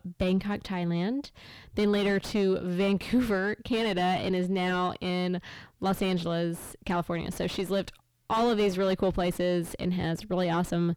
Bangkok, Thailand. Then later to Vancouver, Canada, and is now in Los Angeles, California. So she's lived all of these really cool places and has really awesome